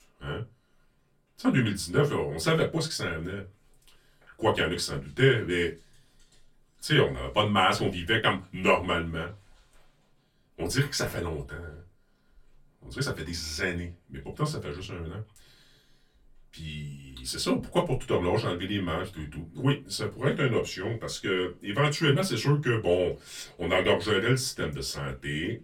Hein? Tu sais, en 2019, on savait pas ce qui s'en venait. Quoi qu'il y en ait qui s'en doutaient, mais tu sais, on n'avait pas de masque, on vivait comme normalement. On dirait que ça fait longtemps. Hein? On dirait que ça fait des années, mais pourtant, ça fait juste un an. Puis c'est ça, pourquoi pour tout horloge enlever les mains tout et tout Oui, ça pourrait être une option parce que éventuellement, c'est sûr que bon, on engorgerait le système de santé euh,